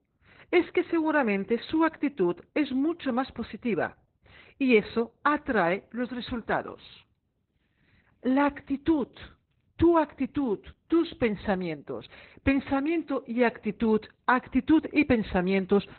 es que seguramente su actitud es mucho más positiva y eso atrae los resultados. La actitud, tu actitud, tus pensamientos, pensamiento y actitud, actitud y pensamientos